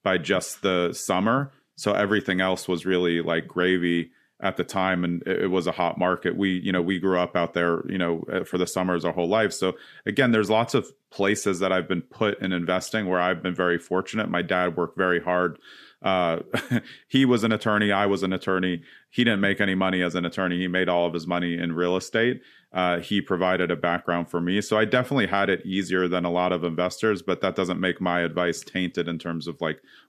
by just the summer. So everything else was really like gravy at the time, and it, it was a hot market. We you know we grew up out there you know for the summers our whole life. So again, there's lots of places that I've been put in investing where I've been very fortunate. My dad worked very hard. Uh, he was an attorney. I was an attorney. He didn't make any money as an attorney. He made all of his money in real estate. Uh, he provided a background for me so i definitely had it easier than a lot of investors but that doesn't make my advice tainted in terms of like